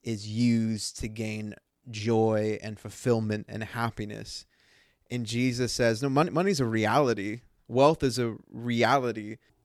is used to gain joy and fulfillment and happiness and jesus says no money money's a reality wealth is a reality